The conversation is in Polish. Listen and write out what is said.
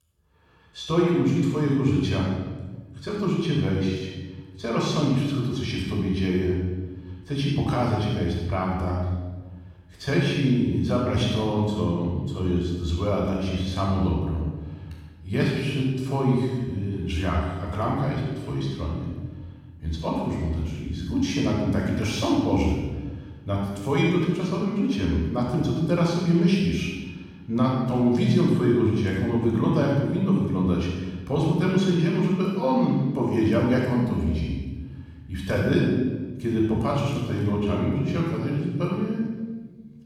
stoi u drzwi Twojego życia, chce w to życie wejść, chce rozsądzić wszystko to, co się w tobie dzieje. Chce ci pokazać, jaka jest prawda. Chce ci zabrać to, co, co jest złe, a dać ci samo dobro. Jest przy Twoich drzwiach, a klamka jest po Twojej stronie. Więc otwórz mu te drzwi i zgódź się na ten, taki też sąd Boży, nad Twoim dotychczasowym życiem, nad tym, co Ty teraz sobie myślisz, nad tą wizją Twojego życia, jak ono wygląda, jak powinno wyglądać. Pozwól temu sędziemu, żeby on powiedział, jak On to widzi. I wtedy kiedy popatrzysz na to jego oczami, może się okazać, że zupełnie